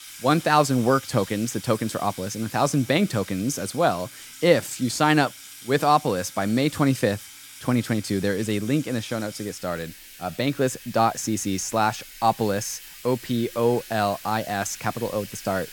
1,000 work tokens, the tokens for Opolis, and 1,000 bank tokens as well if you sign up. With Opolis, by May 25th, 2022, there is a link in the show notes to get started. Uh, Bankless.cc slash Opolis, O-P-O-L-I-S, capital O at the start.